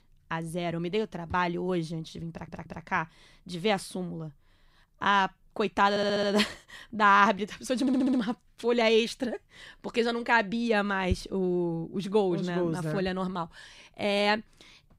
a 0. Eu me dei o trabalho hoje, antes de vir para cá, de ver a súmula. A coitada da árvore da árbitro, pessoa de uma folha extra, porque já não cabia mais o, os gols, os né? gols na né? folha normal. É...